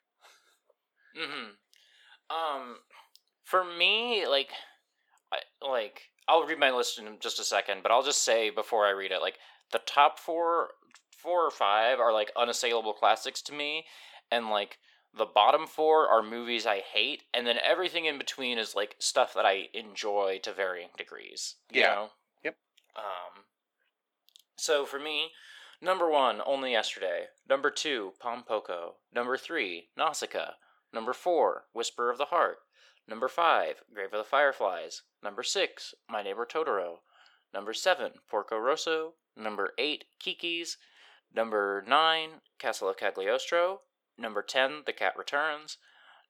Um. For me, like, I like I'll read my list in just a second, but I'll just say before I read it, like the top four. 4 or 5 are like unassailable classics to me and like the bottom 4 are movies i hate and then everything in between is like stuff that i enjoy to varying degrees you yeah. know yep um so for me number 1 only yesterday number 2 Pompoco, number 3 nausicaa number 4 whisper of the heart number 5 grave of the fireflies number 6 my neighbor totoro number 7 porco rosso number 8 kiki's Number nine, Castle of Cagliostro. Number ten, The Cat Returns.